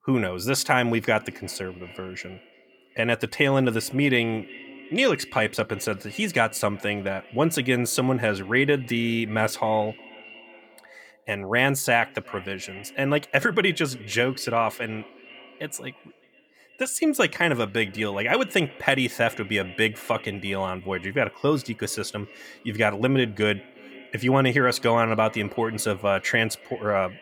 Who knows? This time we've got the conservative version. And at the tail end of this meeting neelix pipes up and says that he's got something that once again someone has raided the mess hall and ransacked the provisions and like everybody just jokes it off and it's like this seems like kind of a big deal like i would think petty theft would be a big fucking deal on voyager you've got a closed ecosystem you've got a limited good if you want to hear us go on about the importance of uh transport uh